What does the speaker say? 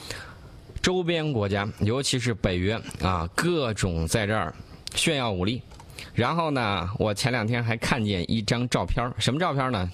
周边国家，尤其是北约啊，各种在这儿炫耀武力。然后呢，我前两天还看见一张照片，什么照片呢